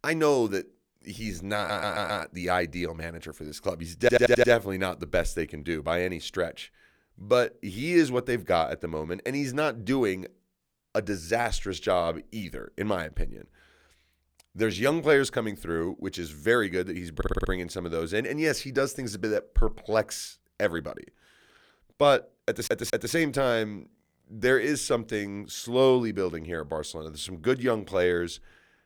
I know that he's not the ideal manager for this club he's definitely not the best they can do by any stretch, but he is what they've got at the moment and he's not doing a disastrous job either in my opinion. There's young players coming through which is very good that he's bringing some of those in and yes he does things a bit that perplex everybody. But at the same time, there is something slowly building here at Barcelona. There's some good young players.